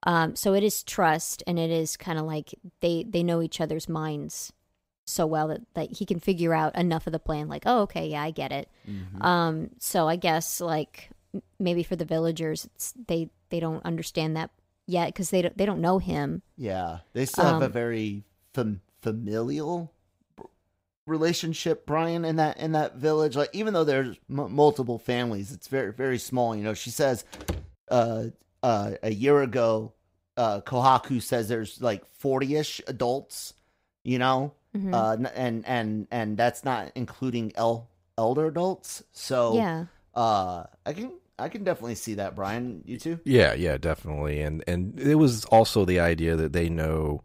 um, so it is trust and it is kind of like they they know each other's minds so well that, that he can figure out enough of the plan like oh okay yeah I get it mm-hmm. um, so I guess like maybe for the villagers it's, they. They don't understand that yet because they don't they don't know him. Yeah, they still have um, a very fam- familial b- relationship, Brian, in that in that village. Like even though there's m- multiple families, it's very very small. You know, she says uh, uh, a year ago, uh, Kohaku says there's like forty ish adults. You know, mm-hmm. uh, and and and that's not including el- elder adults. So yeah, uh, I can. I can definitely see that, Brian. You too. Yeah, yeah, definitely. And and it was also the idea that they know,